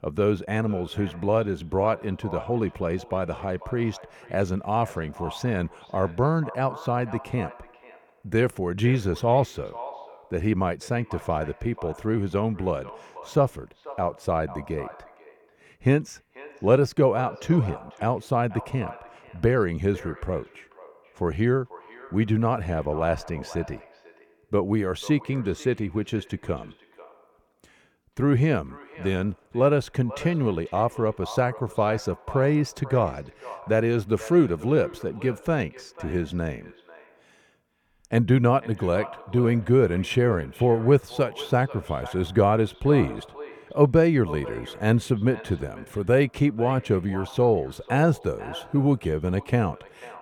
of those animals whose blood is brought into the holy place by the high priest as an offering for sin are burned outside the camp. Therefore, Jesus also, that he might sanctify the people through his own blood, suffered outside the gate. Hence, let us go out to him outside the camp, bearing his reproach. For here we do not have a lasting city, but we are seeking the city which is to come. Through him, then let us continually offer up a sacrifice of praise to God, that is, the fruit of lips that give thanks to his name. And do not neglect doing good and sharing, for with such sacrifices God is pleased. Obey your leaders and submit to them, for they keep watch over your souls, as those who will give an account.